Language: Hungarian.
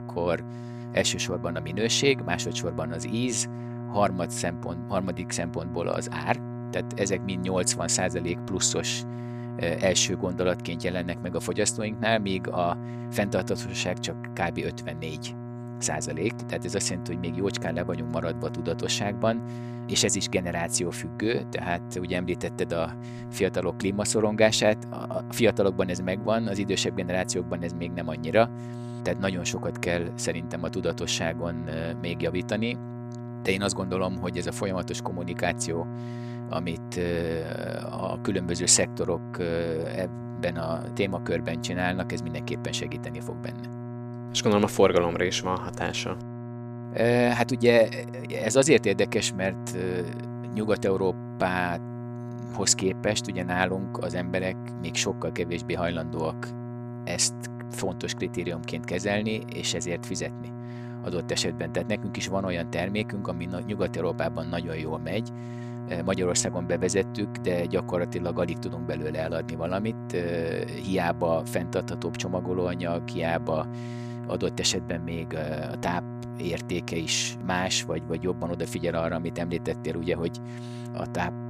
elsősorban a minőség, másodszorban az íz, harmad szempont, harmadik szempontból az ár. Tehát ezek mind 80% pluszos első gondolatként jelennek meg a fogyasztóinknál, míg a fenntarthatóság csak kb. 54%. Tehát ez azt jelenti, hogy még jócskán le vagyunk maradva a tudatosságban és ez is generáció függő, tehát ugye említetted a fiatalok klímaszorongását, a fiatalokban ez megvan, az idősebb generációkban ez még nem annyira, tehát nagyon sokat kell szerintem a tudatosságon még javítani, de én azt gondolom, hogy ez a folyamatos kommunikáció, amit a különböző szektorok ebben a témakörben csinálnak, ez mindenképpen segíteni fog benne. És gondolom a forgalomra is van hatása. Hát ugye ez azért érdekes, mert Nyugat-Európához képest ugye nálunk az emberek még sokkal kevésbé hajlandóak ezt fontos kritériumként kezelni, és ezért fizetni adott esetben. Tehát nekünk is van olyan termékünk, ami Nyugat-Európában nagyon jól megy, Magyarországon bevezettük, de gyakorlatilag alig tudunk belőle eladni valamit, hiába fenntarthatóbb csomagolóanyag, hiába adott esetben még a táp értéke is más, vagy, vagy jobban odafigyel arra, amit említettél, ugye, hogy a táp